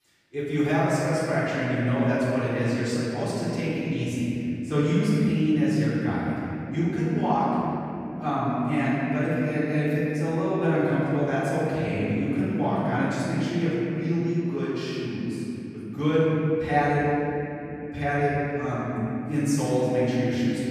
If you have a stress fracture and you know that's what it is, you're supposed to take it easy. So use pain as your guide. You can walk, um, and but if it, if it's a little bit uncomfortable, that's okay. But you can walk on it. Just make sure you have really good shoes with good padded padded. Um, in soles, make sure your shoes